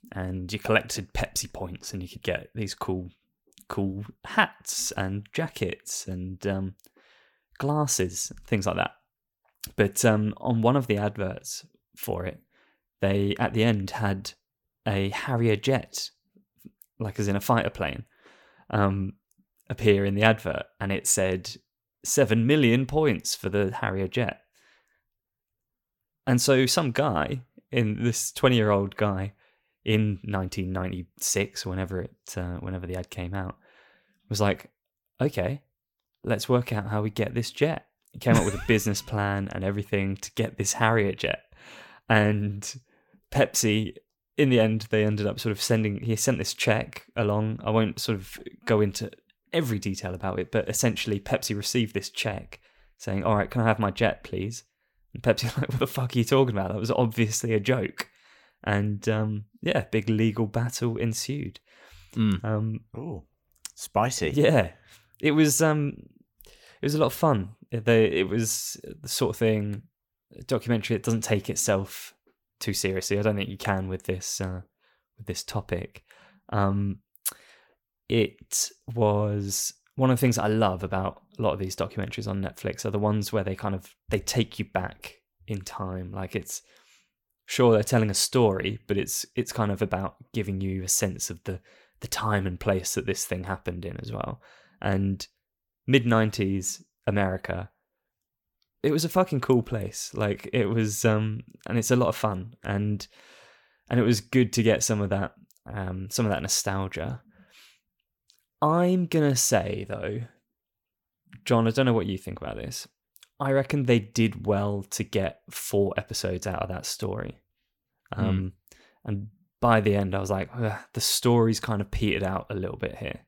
and you collected Pepsi points, and you could get these cool, cool hats and jackets and um, glasses, things like that. But um, on one of the adverts for it, they at the end had a Harrier jet, like as in a fighter plane, um, appear in the advert, and it said seven million points for the Harrier jet. And so, some guy in this twenty-year-old guy in nineteen ninety-six, whenever it, uh, whenever the ad came out, was like, "Okay, let's work out how we get this jet." Came up with a business plan and everything to get this Harriet jet, and Pepsi. In the end, they ended up sort of sending he sent this check along. I won't sort of go into every detail about it, but essentially, Pepsi received this check, saying, "All right, can I have my jet, please?" And Pepsi, was like, "What the fuck are you talking about? That was obviously a joke." And um, yeah, big legal battle ensued. Mm. Um, oh, spicy! Yeah, it was. Um, it was a lot of fun it was the sort of thing a documentary that doesn't take itself too seriously. I don't think you can with this uh, with this topic um, it was one of the things I love about a lot of these documentaries on Netflix are the ones where they kind of they take you back in time like it's sure they're telling a story but it's it's kind of about giving you a sense of the, the time and place that this thing happened in as well and mid nineties America it was a fucking cool place like it was um and it's a lot of fun and and it was good to get some of that um some of that nostalgia i'm going to say though john i don't know what you think about this i reckon they did well to get four episodes out of that story um mm. and by the end i was like the story's kind of petered out a little bit here